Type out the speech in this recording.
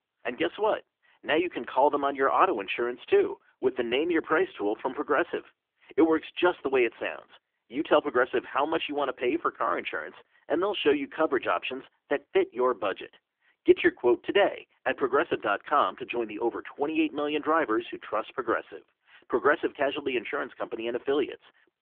And guess what? Now you can call them on your auto insurance too with the Name Your Price tool from Progressive. It works just the way it sounds. You tell Progressive how much you want to pay for car insurance, and they'll show you coverage options that fit your budget. Get your quote today at progressive.com to join the over 28 million drivers who trust Progressive. Progressive Casualty Insurance Company and Affiliates.